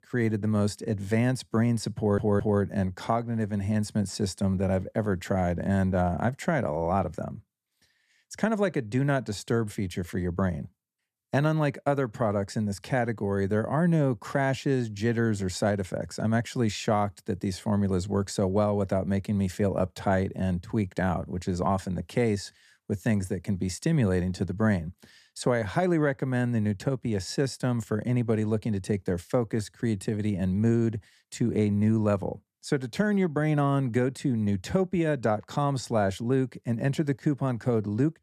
created the most advanced brain support and cognitive enhancement system that i've ever tried and uh, i've tried a lot of them it's kind of like a do not disturb feature for your brain. And unlike other products in this category, there are no crashes, jitters or side effects. I'm actually shocked that these formulas work so well without making me feel uptight and tweaked out, which is often the case with things that can be stimulating to the brain. So I highly recommend the Nutopia system for anybody looking to take their focus, creativity and mood to a new level. So to turn your brain on, go to newtopia.com slash Luke and enter the coupon code Luke10